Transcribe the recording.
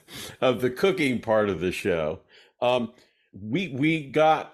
of the cooking part of the show. Um we we got